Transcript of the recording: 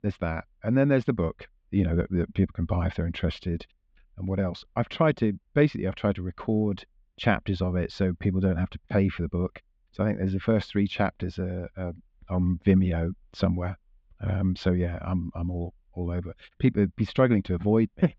there's that. And then there's the book, you know, that, that people can buy if they're interested. And what else? I've tried to basically I've tried to record chapters of it so people don't have to pay for the book. So I think there's the first three chapters uh, uh, on Vimeo somewhere. Um, so yeah, I'm, I'm all all over. People would be struggling to avoid